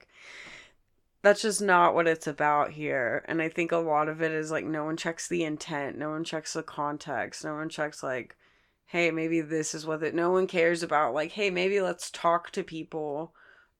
That's just not what it's about here. And I think a lot of it is like no one checks the intent. No one checks the context. No one checks like, hey, maybe this is what it no one cares about like, hey, maybe let's talk to people